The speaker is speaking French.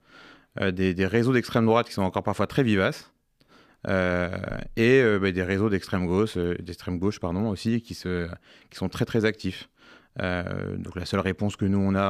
des, des réseaux d'extrême droite qui sont encore parfois très vivaces, euh, et euh, bah, des réseaux d'extrême-gauche euh, d'extrême aussi qui, se, qui sont très très actifs. Euh, donc la seule réponse que nous on a